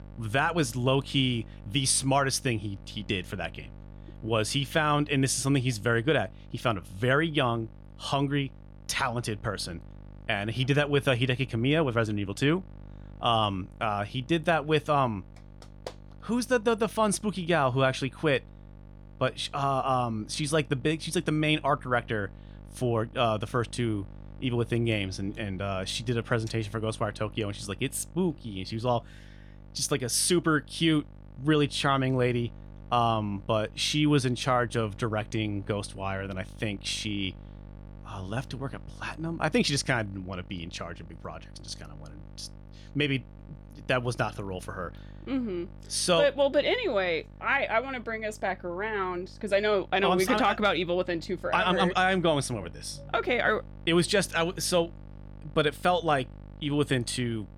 that was low key the smartest thing he he did for that game. Was he found? And this is something he's very good at. He found a very young, hungry, talented person, and he did that with uh, Hideki Kamiya with Resident Evil Two. Um, uh, he did that with um, who's the, the the fun spooky gal who actually quit? But sh- uh, um, she's like the big, she's like the main art director for uh, the first two Evil Within games, and and uh, she did a presentation for Ghostwire Tokyo, and she's like it's spooky, and she was all just like a super cute, really charming lady um but she was in charge of directing ghostwire and then i think she uh, left to work at platinum i think she just kind of didn't want to be in charge of big projects and just kind of wanted to, maybe that was not the role for her mhm so but, well but anyway i i want to bring us back around cuz i know i know oh, we I'm, could I'm, talk I'm, about evil within 2 i i I'm, I'm, I'm going somewhere with this okay are, it was just i so but it felt like evil within 2